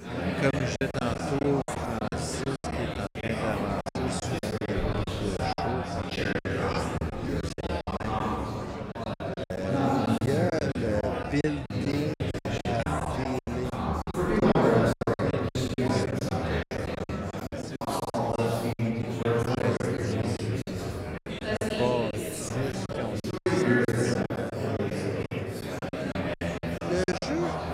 comme je disais tantôt, Francis, qui est en train d'avancer sur MLB de show, qu'on devait enregistrer le test demain. Euh, il y a le Building a Feeling 2, Feelings 2, que j'ai commencé aussi, un jeu de gestion de bâtisse qui ont des sentiments. Le jeu,